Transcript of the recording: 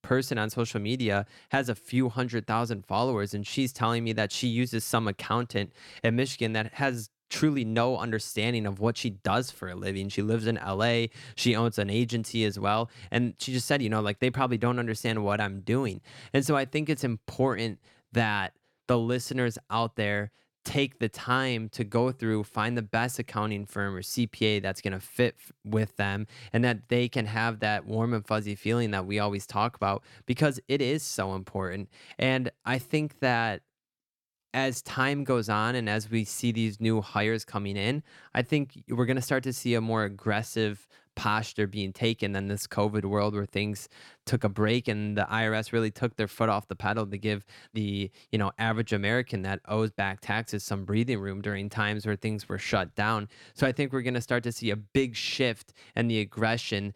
person on social media has a few hundred thousand followers and she's telling me that she uses some accountant in michigan that has truly no understanding of what she does for a living she lives in la she owns an agency as well and she just said you know like they probably don't understand what i'm doing and so i think it's important that the listeners out there Take the time to go through, find the best accounting firm or CPA that's going to fit with them, and that they can have that warm and fuzzy feeling that we always talk about because it is so important. And I think that as time goes on and as we see these new hires coming in, I think we're going to start to see a more aggressive. Posture being taken in this COVID world, where things took a break and the IRS really took their foot off the pedal to give the you know average American that owes back taxes some breathing room during times where things were shut down. So I think we're going to start to see a big shift in the aggression